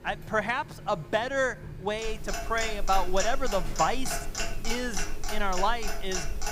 I, perhaps a better way to pray about whatever the vice is in our life is